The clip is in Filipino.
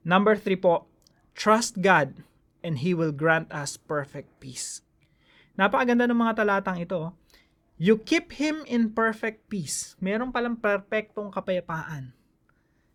Number three po, trust God and He will grant us perfect peace. Napakaganda ng mga talatang ito. You keep him in perfect peace. Meron palang perfectong kapayapaan.